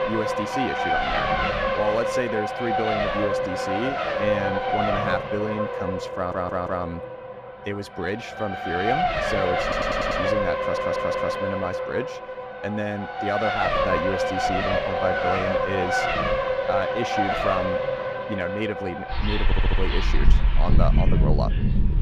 USDC issued on there. Well, let's say there's three billion of USDC, and one and a half billion comes from it was bridged from Ethereum, so it's using that trust minimized bridge, and then the other half of that USDC, one point five billion, is uh, issued from you know natively natively issued on the on the rollup,